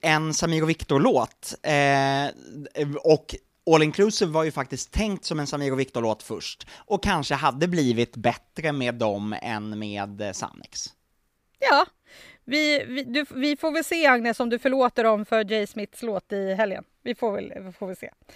en Samir eh, och Viktor-låt. All Inclusive var ju faktiskt tänkt som en Samir och victor låt först och kanske hade blivit bättre med dem än med Sannex. Ja, vi, vi, du, vi får väl se Agnes om du förlåter dem för Jay Smiths låt i helgen. Vi får väl, vi får väl se.